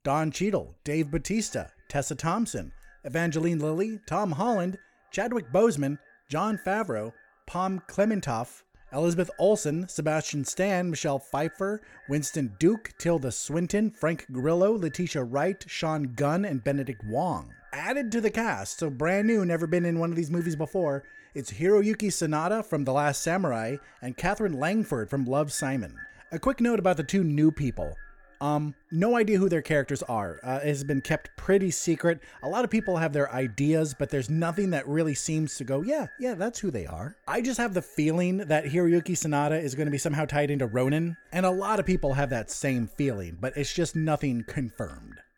Don Cheadle, Dave Bautista, Tessa Thompson. Evangeline Lilly, Tom Holland, Chadwick Boseman, John Favreau, Pom Clementoff, Elizabeth Olsen, Sebastian Stan, Michelle Pfeiffer, Winston Duke, Tilda Swinton, Frank Grillo, Letitia Wright, Sean Gunn, and Benedict Wong. Added to the cast, so brand new, never been in one of these movies before, it's Hiroyuki Sonata from The Last Samurai, and Catherine Langford from Love Simon. A quick note about the two new people. Um, no idea who their characters are. Uh, it has been kept pretty secret. A lot of people have their ideas, but there's nothing that really seems to go. Yeah, yeah, that's who they are. I just have the feeling that Hiroyuki Sanada is going to be somehow tied into Ronin, and a lot of people have that same feeling. But it's just nothing confirmed.